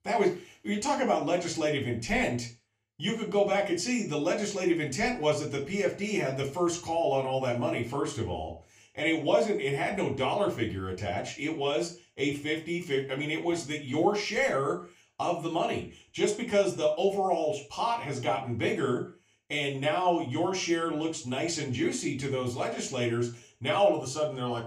That was you talk about legislative intent you could go back and see the legislative intent was that the pfd had the first call on all that money first of all and it wasn't it had no dollar figure attached it was a 50-50 i mean it was that your share of the money just because the overall pot has gotten bigger and now your share looks nice and juicy to those legislators now all of a sudden they're